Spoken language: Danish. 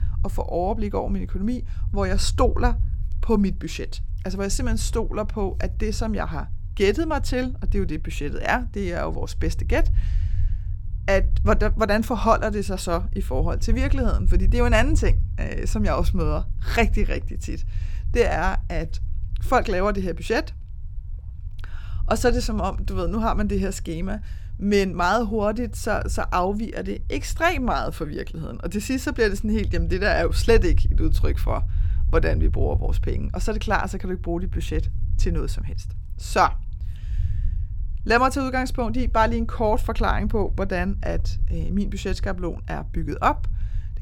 at få overblik over min økonomi, hvor jeg stoler på mit budget. Altså hvor jeg simpelthen stoler på, at det som jeg har gættet mig til, og det er jo det budgettet er, det er jo vores bedste gæt, at hvordan forholder det sig så i forhold til virkeligheden? Fordi det er jo en anden ting, øh, som jeg også møder rigtig, rigtig tit. Det er, at folk laver det her budget, og så er det som om, du ved, nu har man det her schema, men meget hurtigt, så, så afviger det ekstremt meget for virkeligheden. Og til sidst, så bliver det sådan helt, jamen det der er jo slet ikke et udtryk for, hvordan vi bruger vores penge. Og så er det klart, så kan du ikke bruge dit budget til noget som helst. Så lad mig tage udgangspunkt i bare lige en kort forklaring på, hvordan at øh, min budgetskabelon er bygget op.